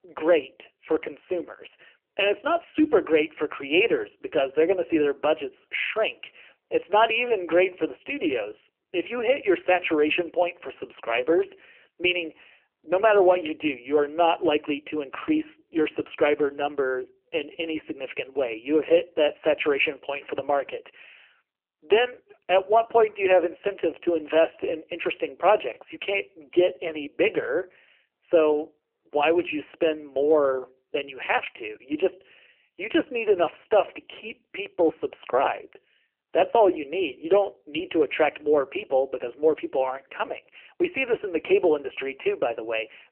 great for consumers. And it's not super great for creators because they're going to see their budgets shrink. It's not even great for the studios. If you hit your saturation point for subscribers, meaning no matter what you do, you are not likely to increase your subscriber number in any significant way. You have hit that saturation point for the market. Then at what point do you have incentive to invest in interesting projects? You can't get any bigger. So why would you spend more than you have to? You just you just need enough stuff to keep people subscribed. That's all you need. You don't need to attract more people because more people aren't coming. We see this in the cable industry too, by the way.